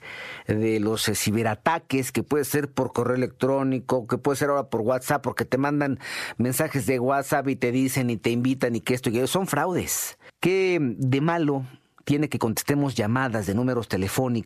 de los ciberataques, que puede ser por correo electrónico, que puede ser ahora por WhatsApp, porque te mandan mensajes de WhatsApp y te dicen y te invitan y que esto y son fraudes. ¿Qué de malo tiene que contestemos llamadas de números